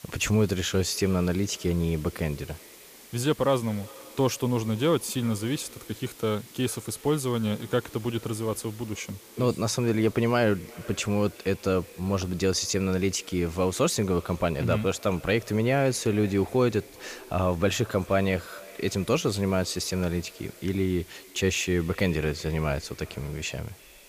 Почему это решают системные аналитики, а не бэкендеры? Везде по-разному. То, что нужно делать, сильно зависит от каких-то кейсов использования и как это будет развиваться в будущем. Ну, есть... На самом деле, я понимаю, почему это может быть дело системной аналитики в аутсорсинговых компаниях, mm-hmm. да? потому что там проекты меняются, люди уходят. А в больших компаниях этим тоже занимаются системные аналитики или чаще бэкэндеры занимаются вот такими вещами?